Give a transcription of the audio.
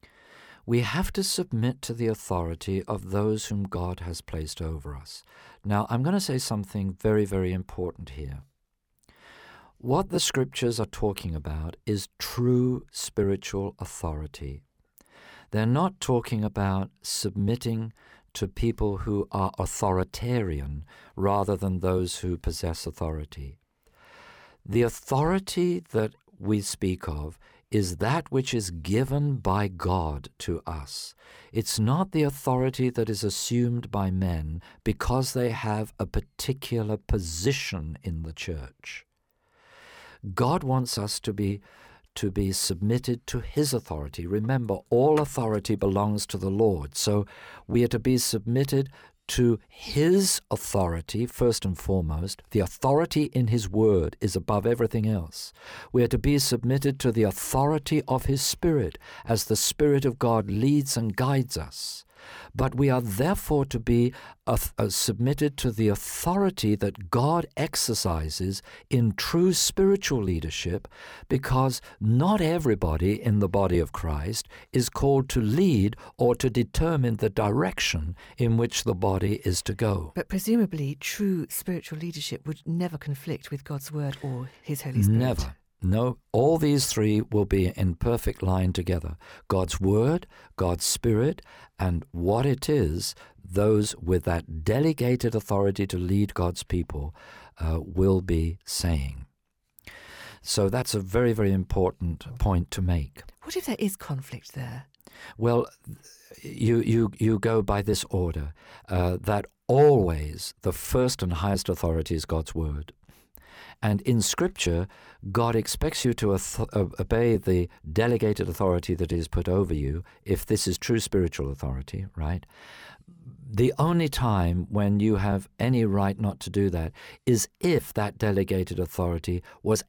We have to submit to the authority of those whom God has placed over us. Now, I'm going to say something very, very important here. What the scriptures are talking about is true spiritual authority. They're not talking about submitting to people who are authoritarian rather than those who possess authority. The authority that we speak of is that which is given by God to us it's not the authority that is assumed by men because they have a particular position in the church god wants us to be to be submitted to his authority remember all authority belongs to the lord so we are to be submitted to His authority, first and foremost, the authority in His Word is above everything else. We are to be submitted to the authority of His Spirit as the Spirit of God leads and guides us. But we are therefore to be a th- a submitted to the authority that God exercises in true spiritual leadership, because not everybody in the body of Christ is called to lead or to determine the direction in which the body is to go. But presumably, true spiritual leadership would never conflict with God's word or His Holy Spirit. Never. No, all these three will be in perfect line together God's Word, God's Spirit, and what it is those with that delegated authority to lead God's people uh, will be saying. So that's a very, very important point to make. What if there is conflict there? Well, you, you, you go by this order uh, that always the first and highest authority is God's Word. And in Scripture, God expects you to author- obey the delegated authority that is put over you, if this is true spiritual authority, right? The only time when you have any right not to do that is if that delegated authority was